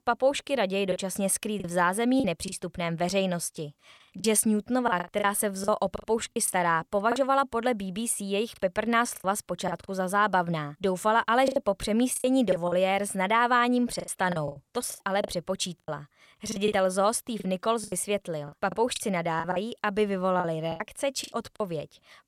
papoušky raději dočasně skrýt v zázemí nepřístupném veřejnosti. Jess Newtonová, která se v ZO o papoušky stará, považovala podle BBC jejich peprná slova zpočátku za zábavná. Doufala ale, že po přemístění do voliér s nadáváním přestanou to se ale přepočítala. Ředitel zoo Steve Nichols vysvětlil, papoušci nadávají, aby vyvolali reakce či odpověď.